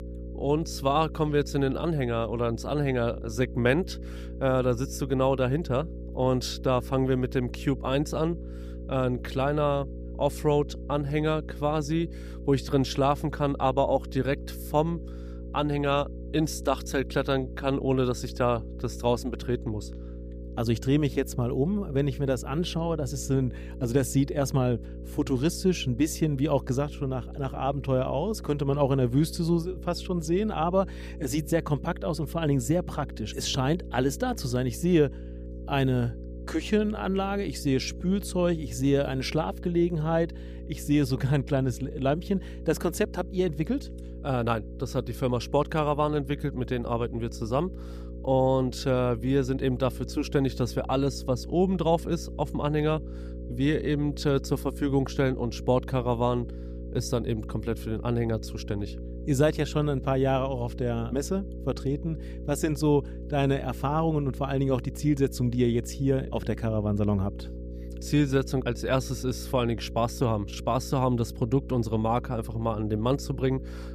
Und zwar kommen wir jetzt in den Anhänger oder ins Anhängersegment. Da sitzt du genau dahinter. Und da fangen wir mit dem Cube 1 an. Ein kleiner Offroad-Anhänger quasi, wo ich drin schlafen kann, aber auch direkt vom Anhänger ins Dachzelt klettern kann, ohne dass ich da das draußen betreten muss. Also ich drehe mich jetzt mal um. Wenn ich mir das anschaue, das ist ein, also das sieht erstmal futuristisch, ein bisschen wie auch gesagt schon nach, nach Abenteuer aus. Könnte man auch in der Wüste so fast schon sehen, aber es sieht sehr kompakt aus und vor allen Dingen sehr praktisch. Es scheint alles da zu sein. Ich sehe eine Küchenanlage, ich sehe Spülzeug, ich sehe eine Schlafgelegenheit, ich sehe sogar ein kleines Lämpchen. Das Konzept habt ihr entwickelt? Äh, nein, das hat die Firma Sportkarawan entwickelt, mit denen arbeiten wir zusammen und äh, wir sind eben dafür zuständig, dass wir alles, was oben drauf ist auf dem Anhänger, wir eben t- zur Verfügung stellen und Sportkarawan ist dann eben komplett für den Anhänger zuständig. Ihr seid ja schon ein paar Jahre auch auf der Messe vertreten. Was sind so deine Erfahrungen und vor allen Dingen auch die Zielsetzungen, die ihr jetzt hier auf der Karawan Salon habt? Zielsetzung als erstes ist vor allen Dingen Spaß zu haben. Spaß zu haben, das Produkt, unsere Marke einfach mal an den Mann zu bringen.